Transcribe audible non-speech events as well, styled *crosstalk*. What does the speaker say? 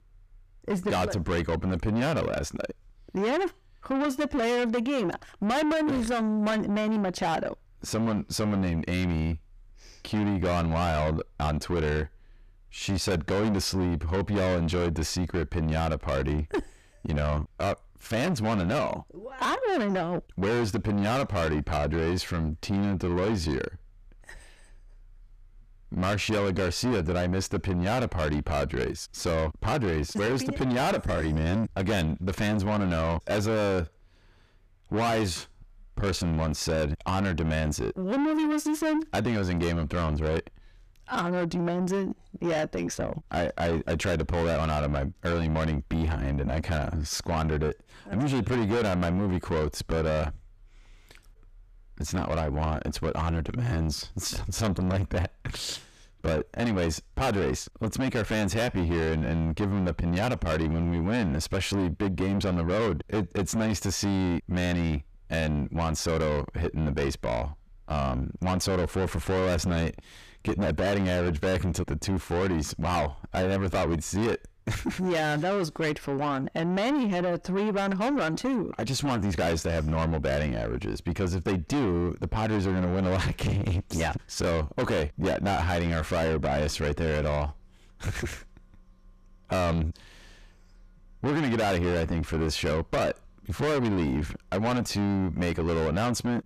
got to break open the pinata last night. Yeah. Who was the player of the game? My money is *laughs* on Manny Machado. Someone someone named Amy, Cutie Gone Wild on Twitter, she said, Going to sleep. Hope you all enjoyed the secret pinata party. *laughs* you know, uh, fans want to know. I want to know. Where is the pinata party, Padres, from Tina Deloisier? Marciela Garcia, did I miss the pinata party, Padres? So, Padres, where's the pinata it? party, man? Again, the fans want to know. As a wise person once said, "Honor demands it." What movie was this in? I think it was in Game of Thrones, right? Honor demands it. Yeah, I think so. I I, I tried to pull that one out of my early morning behind, and I kind of squandered it. I'm usually pretty good on my movie quotes, but uh. It's not what I want. It's what honor demands, it's something like that. *laughs* but anyways, Padres, let's make our fans happy here and, and give them the piñata party when we win, especially big games on the road. It, it's nice to see Manny and Juan Soto hitting the baseball. Um, Juan Soto 4-for-4 four four last night, getting that batting average back into the 240s. Wow, I never thought we'd see it. *laughs* yeah, that was great for one, and Manny had a three-run home run too. I just want these guys to have normal batting averages because if they do, the Padres are going to win a lot of games. Yeah. So okay, yeah, not hiding our Friar bias right there at all. *laughs* um, we're gonna get out of here, I think, for this show. But before we leave, I wanted to make a little announcement.